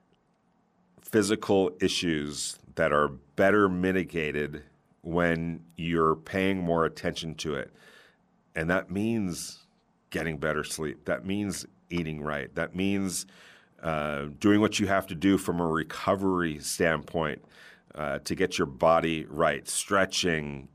physical issues that are better mitigated when you're paying more attention to it and that means getting better sleep that means eating right that means uh, doing what you have to do from a recovery standpoint uh, to get your body right, stretching,